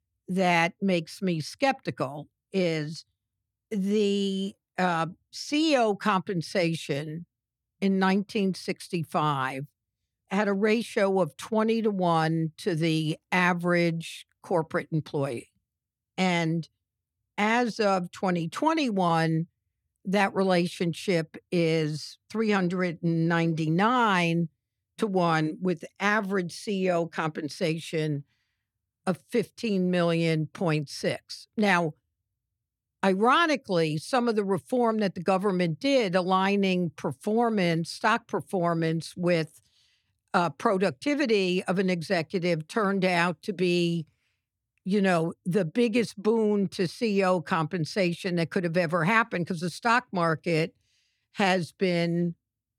that makes me skeptical is the uh, CEO compensation in nineteen sixty five. Had a ratio of 20 to 1 to the average corporate employee. And as of 2021, that relationship is 399 to 1 with average CEO compensation of 15 million.6. Now, ironically, some of the reform that the government did aligning performance, stock performance with uh, productivity of an executive turned out to be, you know, the biggest boon to CEO compensation that could have ever happened because the stock market has been